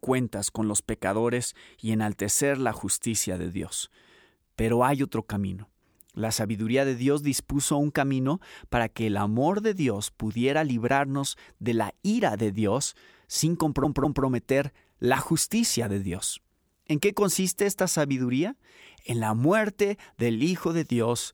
cuentas con los pecadores y enaltecer la justicia de Dios. Pero hay otro camino. La sabiduría de Dios dispuso un camino para que el amor de Dios pudiera librarnos de la ira de Dios sin comprometer la justicia de Dios. ¿En qué consiste esta sabiduría? En la muerte del Hijo de Dios